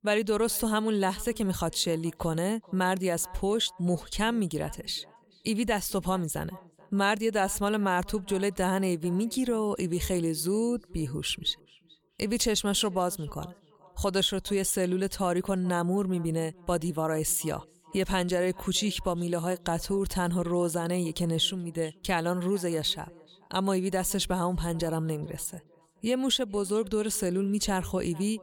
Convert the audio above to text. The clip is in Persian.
ولی درست تو همون لحظه که میخواد شلیک کنه، مردی از پشت محکم میگیرتش. ایوی دست و پا میزنه. مرد دستمال مرتوب جلوی دهن ایوی میگیره و ایوی خیلی زود بیهوش میشه. ایوی چشمش رو باز میکنه. خودش رو توی سلول تاریک و نمور میبینه با دیوارای سیاه. یه پنجره کوچیک با میله های قطور تنها روزنه که نشون میده که الان روز یا شب اما ایوی دستش به همون پنجرم نمیرسه یه موش بزرگ دور سلول میچرخ و ایوی